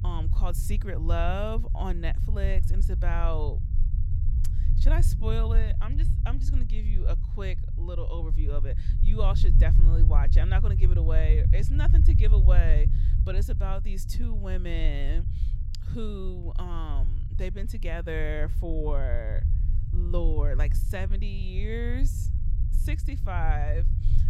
um, called Secret Love on Netflix, and it's about. Should I spoil it? I'm just I'm just going to give you a quick little overview of it. You all should definitely watch it. I'm not going to give it away. It's nothing to give away, but it's about these two women who um they've been together for lord like 70 years,